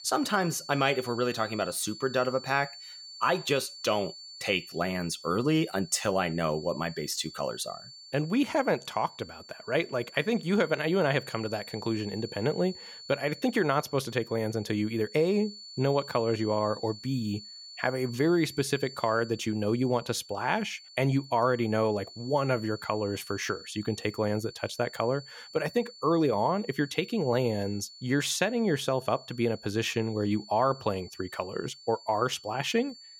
Sometimes I might, if we're really talking about a super dud of a pack, I just don't take lands early until I know what my base two colors are. And we haven't talked about that, right? Like, I think you have, and you and I have come to that conclusion independently, but I think you're not supposed to take lands until you either A, know what colors you are, or B, Have a very specific card that you know you want to splash, and you already know like one of your colors for sure. So you can take lands that touch that color. But I think early on, if you're taking lands, you're setting yourself up to be in a position where you are playing three colors or are splashing, Mm